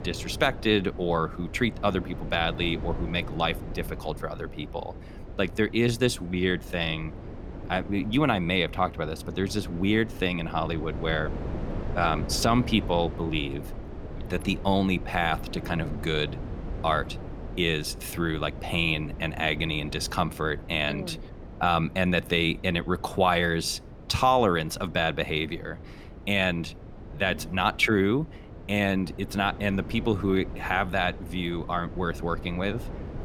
disrespected, or who treat other people badly, or who make life difficult for other people. Like there is this weird thing. I, you and I may have talked about this, but there's this weird thing in Hollywood where um, some people believe that the only path to kind of good art is through like pain and agony and discomfort and. Mm. Um, and that they and it requires tolerance of bad behavior and that's not true and it's not and the people who have that view aren't worth working with